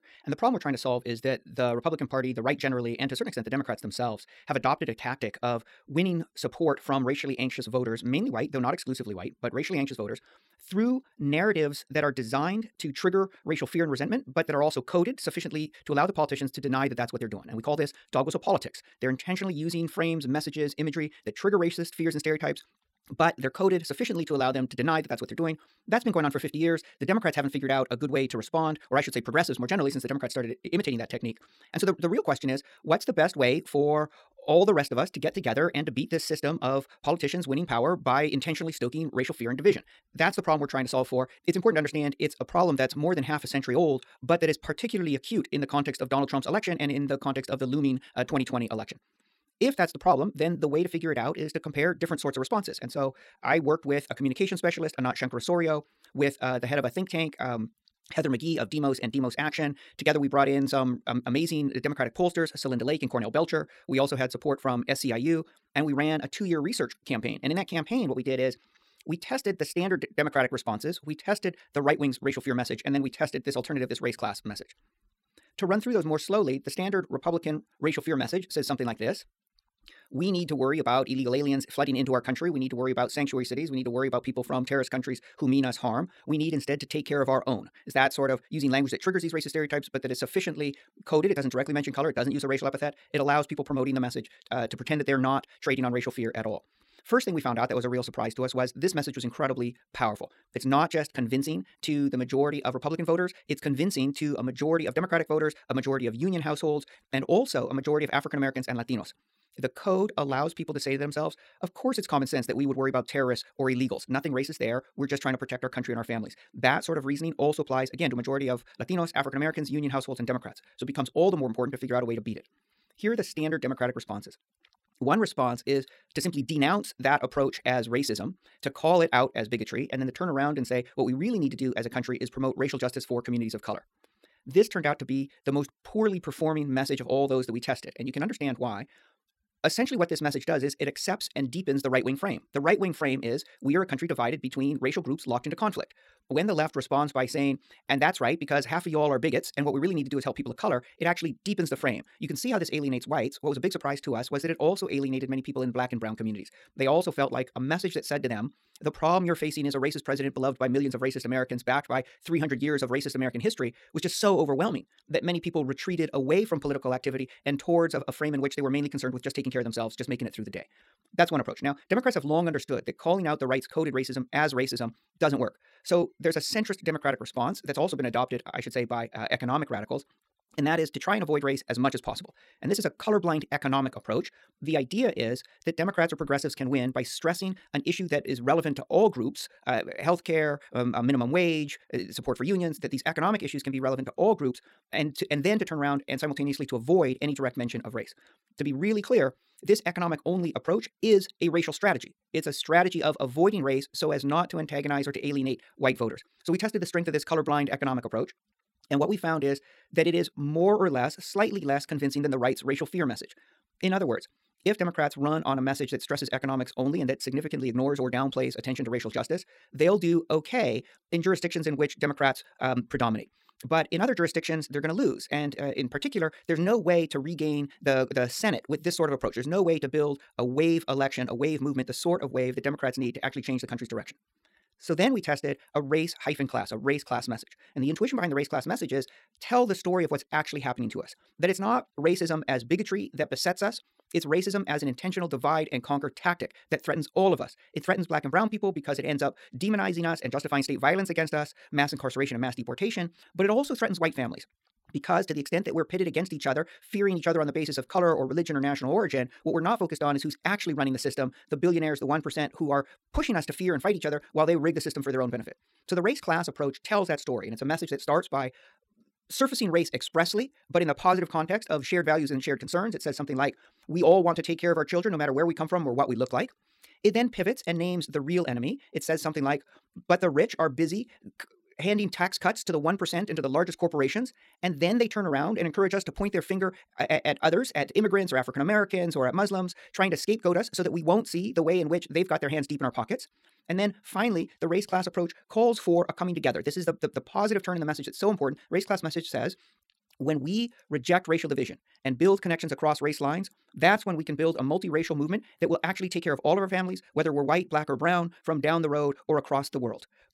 And the problem we're trying to solve is that the Republican Party, the right generally, and to a certain extent, the Democrats themselves have adopted a tactic of winning support from racially anxious voters, mainly white, though not exclusively white, but racially anxious voters, through Narratives that are designed to trigger racial fear and resentment, but that are also coded sufficiently to allow the politicians to deny that that's what they're doing. And we call this dog whistle politics. They're intentionally using frames, messages, imagery that trigger racist fears and stereotypes, but they're coded sufficiently to allow them to deny that that's what they're doing. That's been going on for 50 years. The Democrats haven't figured out a good way to respond, or I should say, progressives more generally, since the Democrats started imitating that technique. And so the, the real question is what's the best way for all the rest of us to get together and to beat this system of politicians winning power by intentionally stoking racial fear and division? That's the problem we're trying to solve for. It's important to understand it's a problem that's more than half a century old, but that is particularly acute in the context of Donald Trump's election and in the context of the looming uh, 2020 election. If that's the problem, then the way to figure it out is to compare different sorts of responses. And so I worked with a communication specialist, Anat Shankarasorio, with uh, the head of a think tank. Um, heather mcgee of demos and demos action together we brought in some um, amazing democratic pollsters celinda lake and cornell belcher we also had support from sciu and we ran a two-year research campaign and in that campaign what we did is we tested the standard d- democratic responses we tested the right-wing's racial fear message and then we tested this alternative this race class message to run through those more slowly, the standard Republican racial fear message says something like this We need to worry about illegal aliens flooding into our country. We need to worry about sanctuary cities. We need to worry about people from terrorist countries who mean us harm. We need instead to take care of our own. Is that sort of using language that triggers these racist stereotypes, but that is sufficiently? Coded, it doesn't directly mention color, it doesn't use a racial epithet. It allows people promoting the message uh, to pretend that they're not trading on racial fear at all. First thing we found out that was a real surprise to us was this message was incredibly powerful. It's not just convincing to the majority of Republican voters, it's convincing to a majority of Democratic voters, a majority of union households. And also a majority of African Americans and Latinos. The code allows people to say to themselves, of course, it's common sense that we would worry about terrorists or illegals. Nothing racist there. We're just trying to protect our country and our families. That sort of reasoning also applies again to a majority of Latinos, African Americans, union households, and Democrats. So it becomes all the more important to figure out a way to beat it. Here are the standard democratic responses. One response is to simply denounce that approach as racism, to call it out as bigotry, and then to turn around and say, what we really need to do as a country is promote racial justice for communities of color. This turned out to be the most poorly performing message of all those that we tested. And you can understand why. Essentially, what this message does is it accepts and deepens the right wing frame. The right wing frame is we are a country divided between racial groups locked into conflict. When the left responds by saying, and that's right, because half of y'all are bigots, and what we really need to do is help people of color, it actually deepens the frame. You can see how this alienates whites. What was a big surprise to us was that it also alienated many people in black and brown communities. They also felt like a message that said to them, the problem you're facing is a racist president beloved by millions of racist Americans, backed by 300 years of racist American history, was just so overwhelming that many people retreated away from political activity and towards a, a frame in which they were mainly concerned with just taking care of themselves, just making it through the day. That's one approach. Now, Democrats have long understood that calling out the rights coded racism as racism doesn't work. So there's a centrist democratic response that's also been adopted, I should say, by uh, economic radicals, and that is to try and avoid race as much as possible. And this is a colorblind economic approach. The idea is. That Democrats or progressives can win by stressing an issue that is relevant to all groups uh, health care, um, uh, minimum wage, uh, support for unions, that these economic issues can be relevant to all groups, and, to, and then to turn around and simultaneously to avoid any direct mention of race. To be really clear, this economic only approach is a racial strategy. It's a strategy of avoiding race so as not to antagonize or to alienate white voters. So, we tested the strength of this colorblind economic approach. And what we found is that it is more or less, slightly less convincing than the right's racial fear message. In other words, if Democrats run on a message that stresses economics only and that significantly ignores or downplays attention to racial justice, they'll do okay in jurisdictions in which Democrats um, predominate. But in other jurisdictions, they're going to lose. And uh, in particular, there's no way to regain the, the Senate with this sort of approach. There's no way to build a wave election a wave movement the sort of wave that democrats need to actually change the country's direction so then we tested a race hyphen class a race class message and the intuition behind the race class message is tell the story of what's actually happening to us that it's not racism as bigotry that besets us it's racism as an intentional divide and conquer tactic that threatens all of us. It threatens black and brown people because it ends up demonizing us and justifying state violence against us, mass incarceration and mass deportation. But it also threatens white families because, to the extent that we're pitted against each other, fearing each other on the basis of color or religion or national origin, what we're not focused on is who's actually running the system the billionaires, the 1% who are. Pushing us to fear and fight each other while they rig the system for their own benefit. So the race class approach tells that story, and it's a message that starts by surfacing race expressly, but in the positive context of shared values and shared concerns. It says something like, We all want to take care of our children no matter where we come from or what we look like. It then pivots and names the real enemy. It says something like, but the rich are busy handing tax cuts to the 1% and to the largest corporations. And then they turn around and encourage us to point their finger at, at others, at immigrants or African Americans or at Muslims, trying to scapegoat us so that we won't see the way in which they've got their hands deep in our pockets. And then finally, the race class approach calls for a coming together. This is the, the, the positive turn in the message that's so important. Race class message says when we reject racial division and build connections across race lines, that's when we can build a multiracial movement that will actually take care of all of our families, whether we're white, black, or brown, from down the road or across the world.